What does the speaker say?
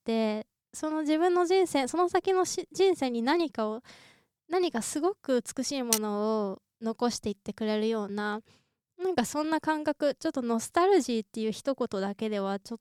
てその自分の人生その先の人生に何かを何かすごく美しいものを残していってくれるような。なんかそんな感覚、ちょっとノスタルジーっていう一言だけでは、ちょ